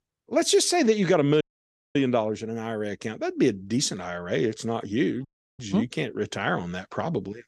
let's just say that you've got a million dollars in an IRA account. That'd be a decent IRA. It's not huge. Uh-huh. You can't retire on that probably